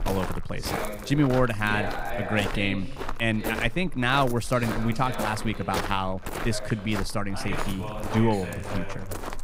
all over the place. Jimmy Ward had a great game and i think now we're starting we talked last week about how this could be the starting safety duo of the future